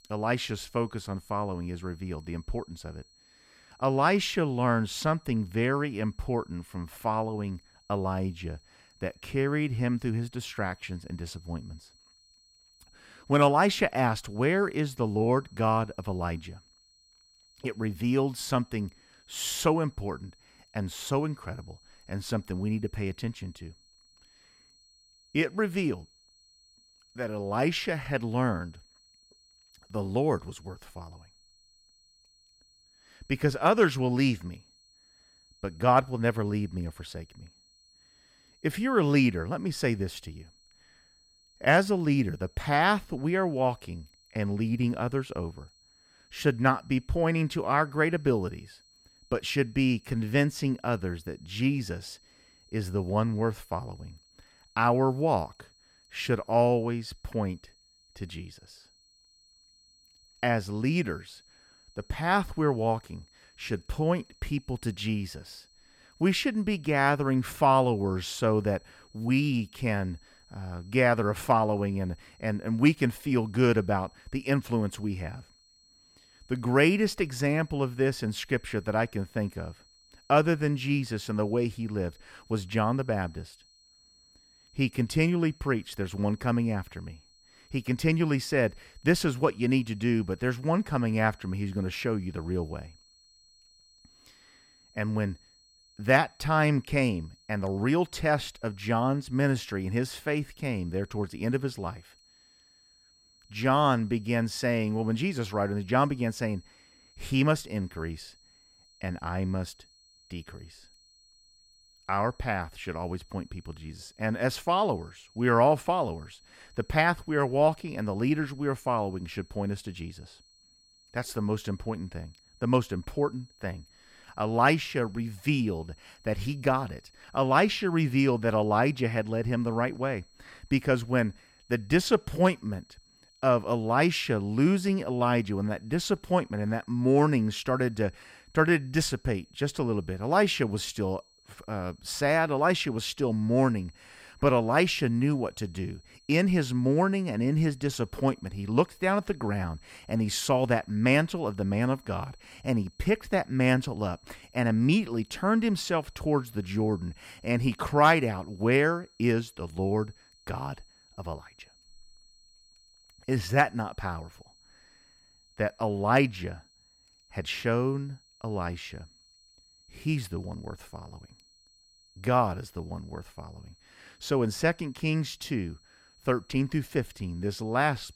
Elisha's focus on following is revealed, the importance of it. Elisha learned something very important from following Elijah that carried him through his distractions and disappointments. When Elisha asked, Where is the Lord God of Elijah? it revealed something so important and so incredible and something we need to pay attention to. It revealed. That Elisha had learned the Lord was worth following. Because others will leave me, but God will never leave me or forsake me. If you're a leader, let me say this to you. As a leader, the path we are walking and leading others over should not be pointing to our great abilities, but should be convincing others that Jesus is the one worth following. Our walk. Should always point to Jesus. As leaders, the path we're walking should point people to Jesus. We shouldn't be gathering followers so that we can uh, gather a following and, and, and we can feel good about the influence we have. The greatest example of this in Scripture that I can think of, other than Jesus and the way he lived, was John the Baptist he continually preached there's one coming after me he continually said this is what you need to do but there's one coming after me he's going to show you the real way and when that time came and the real test of john's ministry and his faith came there towards the end of his life john began saying well when jesus arrived john began saying he must increase and i must decrease our path should always point people to Jesus. And as followers, we are all followers. The path we are walking and the leaders we are following should point us to Jesus. That's the most important thing. The most important thing. Elisha revealed that he got it. Elisha revealed that Elijah had led him the right way. Because when the disappointment of Elisha losing Elijah, when that disappointment and that mourning started to started to dissipate just a little bit, Elisha was still uh, sad. Elisha was still mourning, but Elisha knew what to do. In his mourning and in his disappointment, he looked down at the ground and he saw that mantle of the man of God. And he picked that mantle up and immediately turned himself towards the Jordan and he cried out, Where is the Lord God of Elijah? Is that not powerful? That Elijah had shown Elisha he's the one worth following god is the one worth following so in second kings two thirteen through fifteen this last